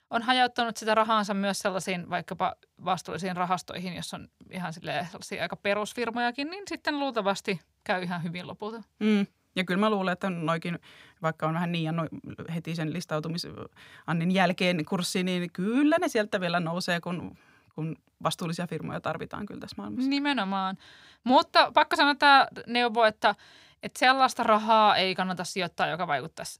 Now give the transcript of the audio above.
on hajauttanut sitä rahansa myös sellaisiin vaikkapa vastuullisiin rahastoihin, jos on ihan sellaisia aika perusfirmojakin, niin sitten luultavasti käy ihan hyvin lopulta. Mm. Ja kyllä mä luulen, että noikin, vaikka on vähän niin ja noin, heti sen listautumisannin jälkeen kurssi, niin kyllä ne sieltä vielä nousee, kun, kun vastuullisia firmoja tarvitaan kyllä tässä maailmassa. Nimenomaan. Mutta pakko sanoa tämä neuvo, että, että, sellaista rahaa ei kannata sijoittaa, joka